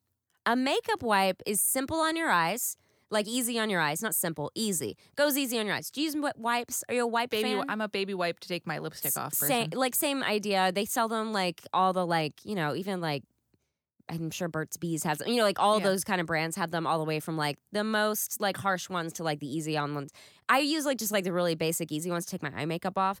A makeup wipe is simple on your eyes. Like easy on your eyes, not simple easy goes easy on your eyes. Do you use wipes? Are you a wipe Baby, fan? I'm a baby wipe to take my lipstick S- off. Person. Same, like same idea. They sell them like all the like you know even like I'm sure Burt's Bees has you know like all yeah. those kind of brands have them all the way from like the most like harsh ones to like the easy on ones. I use like just like the really basic easy ones to take my eye makeup off,